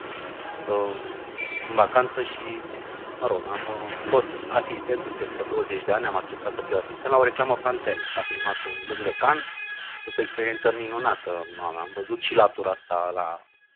Um în vacanță și, mă rog, am uh, fost asistent, uite, după 20 de ani am acceptat să fiu asistent la o reclamă Pantene. S-a filmat în lângă Can. A fost o experiență minunată. Am, am văzut și latura asta la